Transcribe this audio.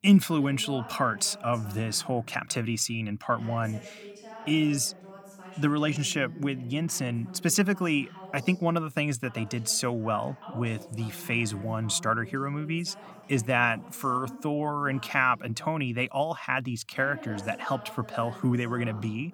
influential parts of this whole captivity scene in part one is the relationship with Jensen. Specifically, I think one of the things that they did so well with the phase one starter hero movies is that for Thor and Cap and Tony, they all had these characters that helped propel who they were going to be